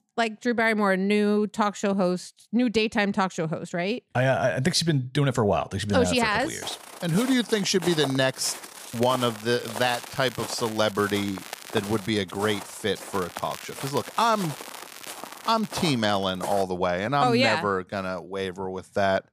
like Drew Barrymore, a new talk show host, new daytime talk show host, right? I, I think she's been doing it for a while. I think she's been doing oh, she for has? a couple years. And who do you think should be the next one of the that type of celebrity that would be a great fit for a talk show? Because look, I'm I'm team Ellen all the way, and I'm oh, yeah. never gonna waver with that.